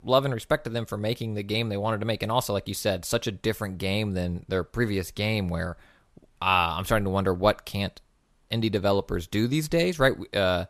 love and respect to them for making the game they wanted to make, and also, like you said, such a different game than their previous game. Where uh, I'm starting to wonder what can't indie developers do these days, right? We,